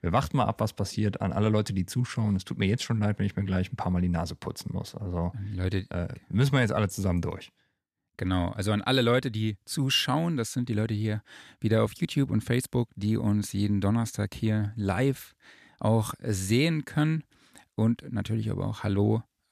wir warten mal ab, was passiert an alle Leute, die zuschauen. Es tut mir jetzt schon leid, wenn ich mir gleich ein paar Mal die Nase putzen muss. Also Leute, äh, müssen wir jetzt alle zusammen durch. Genau, also an alle Leute, die zuschauen, das sind die Leute hier wieder auf YouTube und Facebook, die uns jeden Donnerstag hier live auch sehen können und natürlich aber auch Hallo,